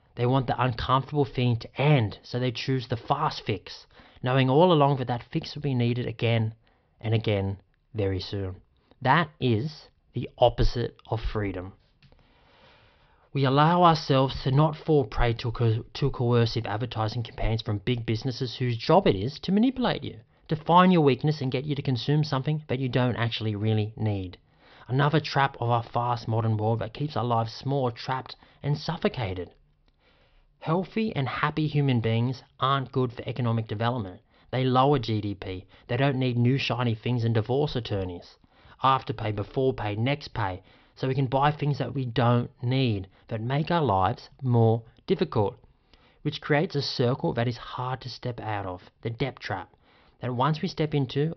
They want the uncomfortable thing to end, so they choose the fast fix, knowing all along that that fix will be needed again and again very soon. That is the opposite of freedom. We allow ourselves to not fall prey to, co- to coercive advertising campaigns from big businesses whose job it is to manipulate you, define your weakness and get you to consume something that you don't actually really need. Another trap of our fast modern world that keeps our lives small, trapped, and suffocated. Healthy and happy human beings aren't good for economic development. They lower GDP. They don't need new shiny things and divorce attorneys. After pay, before pay, next pay, so we can buy things that we don't need that make our lives more difficult, which creates a circle that is hard to step out of the debt trap. That once we step into,